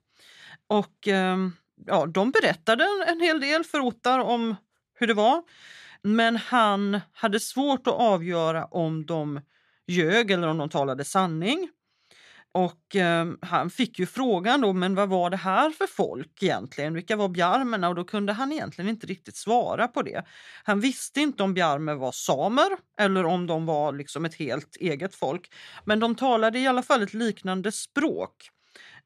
Och ja, de berättade en hel del för otar om hur det var. Men han hade svårt att avgöra om de ljög eller om de talade sanning. Och eh, han fick ju frågan då, men vad var det här för folk egentligen? Vilka var bjarmerna? Och då kunde han egentligen inte riktigt svara på det. Han visste inte om bjärmer var samer eller om de var liksom ett helt eget folk. Men de talade i alla fall ett liknande språk.